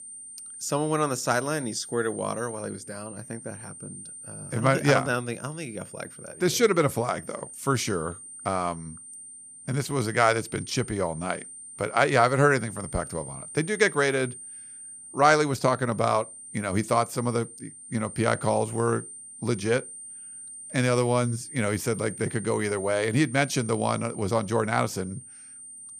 Someone went on the sideline and he squirted water while he was down. I think that happened. I don't think he got flagged for that. This either. should have been a flag though, for sure. Um, and this was a guy that's been chippy all night, but I, yeah, I haven't heard anything from the Pac-12 on it. They do get graded. Riley was talking about, you know, he thought some of the you know PI calls were. Legit. And the other ones, you know, he said like they could go either way. And he had mentioned the one that was on Jordan Addison